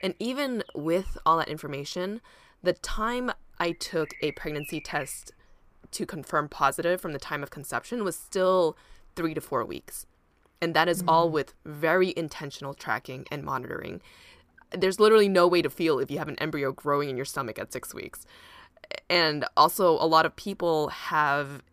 And even with all that information, the time I took a pregnancy test to confirm positive from the time of conception was still three to four weeks. And that is all with very intentional tracking and monitoring. There's literally no way to feel if you have an embryo growing in your stomach at six weeks. And also, a lot of people have